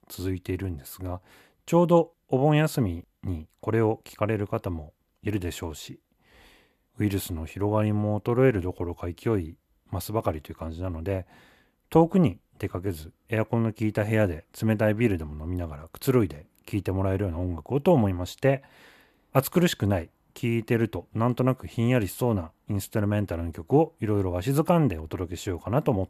続いているんですがちょうどお盆休みにこれを聞かれる方もいるでしょうしウイルスの広がりも衰えるどころか勢い増すばかりという感じなので遠くに手かけずエアコンの効いた部屋で冷たいビールでも飲みながらくつろいで聴いてもらえるような音楽をと思いまして暑苦しくない聴いてるとなんとなくひんやりしそうなインストラメンタルの曲をいろいろわしづかんでお届けしようかなと思